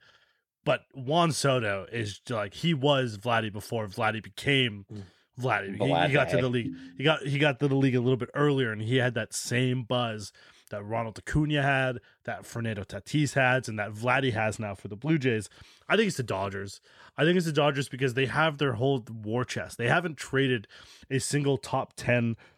but Juan Soto is like he was Vladdy before Vladdy became mm. Vladdy. He, he got to the league. He got he got to the league a little bit earlier and he had that same buzz that Ronald Acuña had, that Fernando Tatís had, and that Vladdy has now for the Blue Jays. I think it's the Dodgers. I think it's the Dodgers because they have their whole war chest. They haven't traded a single top 10